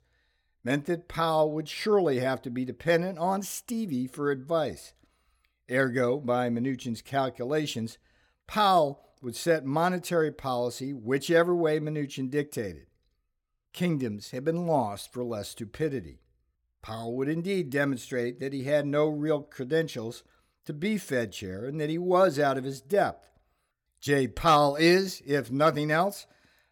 meant that Powell would surely have to be dependent on Stevie for advice. Ergo, by Mnuchin's calculations, Powell would set monetary policy whichever way Mnuchin dictated. Kingdoms had been lost for less stupidity. Powell would indeed demonstrate that he had no real credentials to be Fed chair and that he was out of his depth. Jay Powell is, if nothing else,